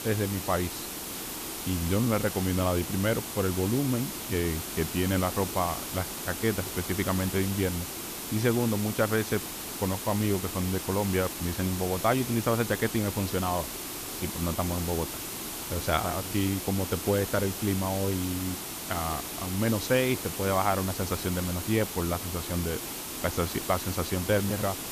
desde mi país y yo no le recomiendo a nadie, primero por el volumen que, que tiene la ropa las chaquetas específicamente de invierno y segundo, muchas veces conozco amigos que son de Colombia, me dicen en Bogotá yo utilizaba esa chaqueta y me funcionaba si, sí, pues no estamos en Bogotá no, o sea, claro. aquí como te puede estar el clima hoy a, a menos 6, te puede bajar una sensación de menos 10 por la sensación de la sensación térmica.